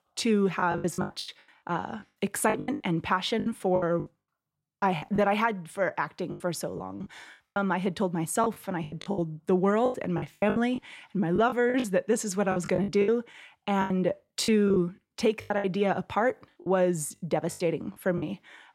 to have as much uh, excitement and passion for I, that I had for acting for so long. Um, I had told myself and I had told the world and my family and my lovers that this is what I was gonna do. And to take that idea apart was devastating for me.